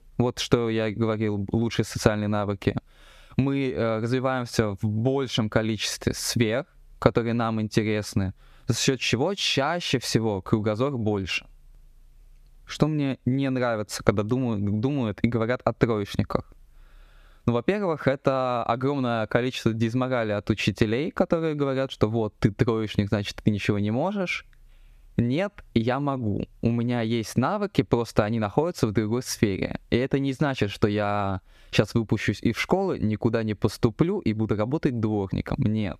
вот что я говорил лучшие социальные навыки. Мы э, развиваемся в большем количестве сфер, которые нам интересны, за счет чего чаще всего кругозор больше. Что мне не нравится, когда думают, думают и говорят о троечниках. Ну, во-первых, это огромное количество дизморали от учителей, которые говорят, что вот ты троечник, значит, ты ничего не можешь. Нет, я могу. У меня есть навыки, просто они находятся в другой сфере. И это не значит, что я сейчас выпущусь и в школы, никуда не поступлю и буду работать дворником.